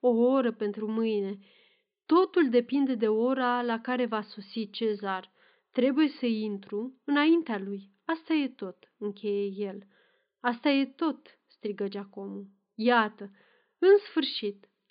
o oră pentru mâine. Totul depinde de ora la care va sosi Cezar. Trebuie să intru înaintea lui. Asta e tot, încheie el. Asta e tot, strigă Giacomo. Iată, în sfârșit,